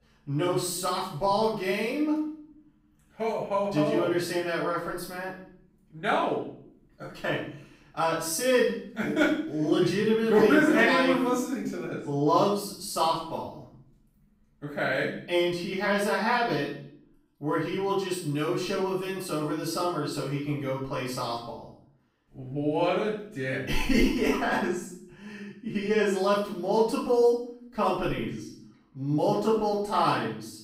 No softball game? Ho, ho, ho!" Did you understand that reference, Matt? No. Okay. Uh, Sid legitimately, is anyone life, listening to this, loves softball. Okay, and he has a habit where he will just no-show events over the summer so he can go play softball. What a dick! Yes, he, he has left multiple companies multiple times